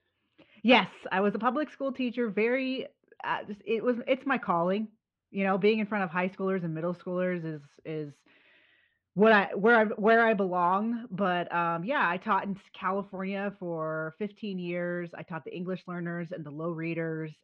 yes i was a public school teacher very it was it's my calling you know being in front of high schoolers and middle schoolers is is what i where i where i belong but um, yeah i taught in california for 15 years i taught the english learners and the low readers